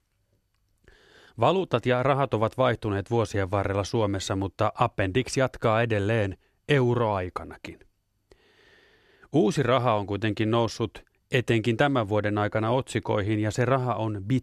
Valuutat ja rahat ovat vaihtuneet vuosien varrella Suomessa, mutta Appendix jatkaa edelleen euroaikanakin. Uusi raha on kuitenkin noussut etenkin tämän vuoden aikana otsikoihin ja se raha on